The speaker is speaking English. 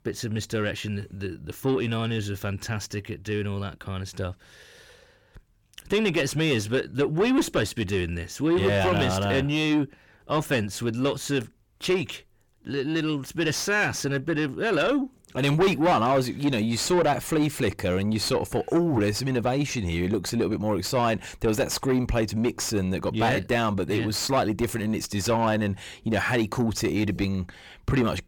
bits of misdirection the the 49ers are fantastic at doing all that kind of stuff the thing that gets me is but that we were supposed to be doing this we yeah, were promised I know, I know. a new offense with lots of cheek little bit of sass and a bit of hello and in week one I was you know, you saw that flea flicker and you sort of thought, Oh, there's some innovation here. It looks a little bit more exciting. There was that screenplay to mixon that got yeah. battered down, but it yeah. was slightly different in its design and you know, had he caught it, he'd have been pretty much